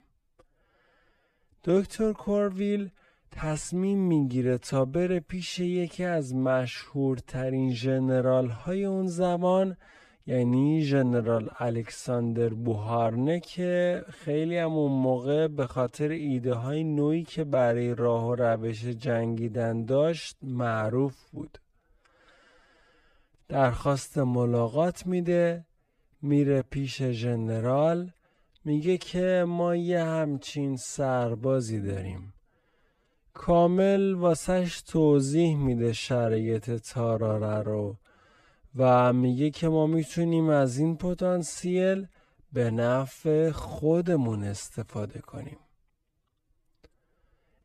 دکتر کورویل تصمیم میگیره تا بره پیش یکی از مشهورترین جنرال های اون زمان یعنی جنرال الکساندر بوهارنه که خیلی هم اون موقع به خاطر ایده های نوی که برای راه و روش جنگیدن داشت معروف بود درخواست ملاقات میده میره پیش جنرال میگه که ما یه همچین سربازی داریم کامل واسش توضیح میده شرایط تارارا رو و میگه که ما میتونیم از این پتانسیل به نفع خودمون استفاده کنیم